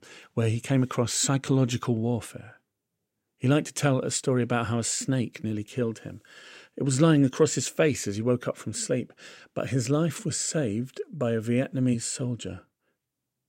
where he came across psychological warfare. He liked to tell a story about how a snake nearly killed him. It was lying across his face as he woke up from sleep, but his life was saved by a Vietnamese soldier